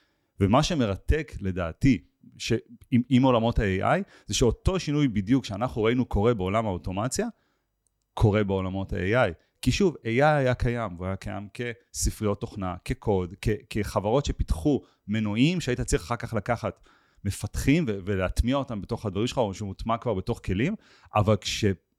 ומה שמרתק לד שעם, עם עולמות ה-AI, זה שאותו שינוי בדיוק שאנחנו ראינו קורה בעולם האוטומציה, קורה בעולמות ה-AI. כי שוב, AI היה קיים, הוא היה קיים כספריות תוכנה, כקוד, כ, כחברות שפיתחו מנועים, שהיית צריך אחר כך לקחת מפתחים ו- ולהטמיע אותם בתוך הדברים שלך, או שהוא מוטמע כבר בתוך כלים, אבל